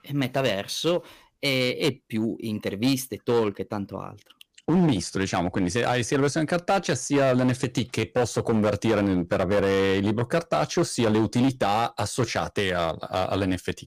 metaverso e, e più interviste, talk e tanto altro. Un misto, diciamo, quindi se hai sia la versione cartacea sia l'NFT che posso convertire per avere il libro cartaceo, sia le utilità associate a, a, all'NFT